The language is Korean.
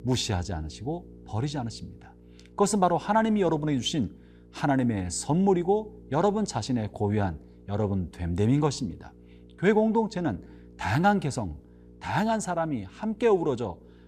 무시하지 않으시고 버리지 않으십니다. 그것은 바로 하나님이 여러분에게 주신 하나님의 선물이고 여러분 자신의 고유한 여러분 됨됨인 것입니다. 교회 공동체는 다양한 개성 다양한 사람이 함께 어우러져